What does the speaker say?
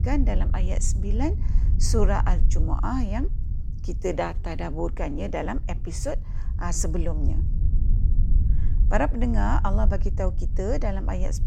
dalam ayat 9 surah al-jumuah yang kita dah tadabburkan dalam episod sebelumnya Para pendengar Allah bagi tahu kita dalam ayat